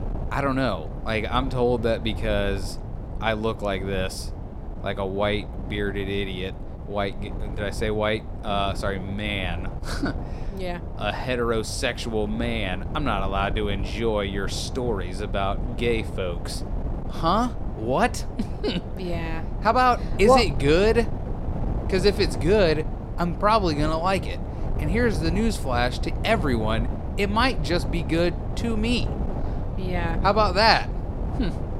I don't know. Like, I'm told that because I look like this, like a white bearded idiot, white, did I say white? Uh, sorry, man. yeah. A heterosexual man. I'm not allowed to enjoy your stories about gay folks. Huh? What? yeah. How about, is well, it good? Because if it's good, I'm probably going to like it. And here's the news flash to everyone. It might just be good to me. Yeah. How about that?